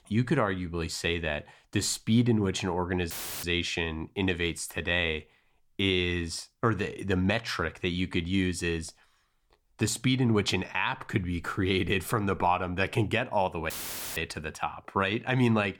you could arguably say that the speed in which an organization innovates today is or the, the metric that you could use is the speed in which an app could be created from the bottom that can get all the way to the top, right? I mean, like